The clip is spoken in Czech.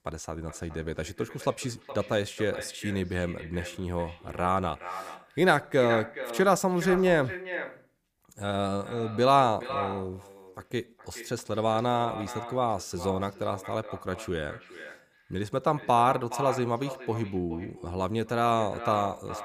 51,9. Takže trošku slabší data ještě z Číny během dnešního rána. Jinak, včera samozřejmě byla taky ostře sledována výsledková sezóna, která stále pokračuje. Měli jsme tam pár docela zajímavých pohybů, hlavně teda ta